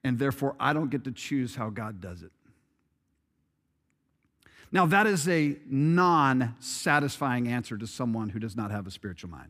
And therefore, I don't get to choose how God does it. Now that is a non-satisfying answer to someone who does not have a spiritual